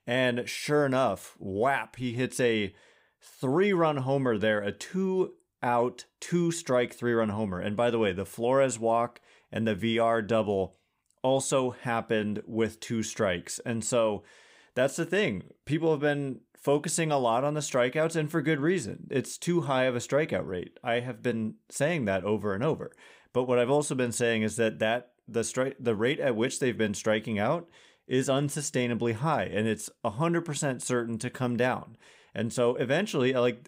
and sure enough, whap, he hits a three run homer there, a two out, two strike, three run homer. And by the way, the Flores walk and the VR double also happened with two strikes. And so that's the thing. People have been focusing a lot on the strikeouts and for good reason. It's too high of a strikeout rate. I have been saying that over and over. But what I've also been saying is that, that the, stri- the rate at which they've been striking out, is unsustainably high and it's 100% certain to come down. And so eventually like